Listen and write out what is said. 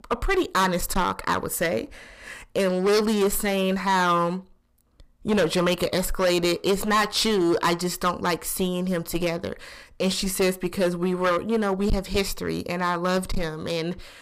a pretty honest talk, I would say and lily is saying how you know jamaica escalated it's not you i just don't like seeing him together and she says because we were you know we have history and i loved him and